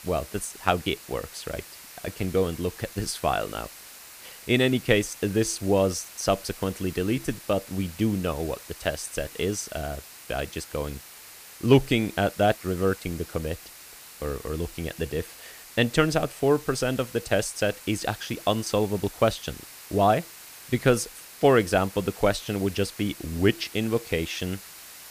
well, that's how Git works, right? I can go and look at this file now. In any case, this was subsequently deleted, but we do know what the test set is uh, by just going looking at that, reverting the commit or, or looking at the diff. And turns out 4% of the test set is actually unsolvable questions. Why? Because, for example, the question would just be which invocation.